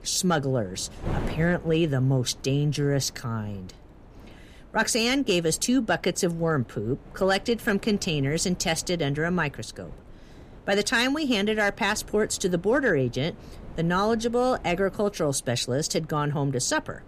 smugglers, apparently the most dangerous kind. Roxanne gave us two buckets of worm poop collected from containers and tested under a microscope. By the time we handed our passports to the border agent, the knowledgeable agricultural specialist had gone home to supper.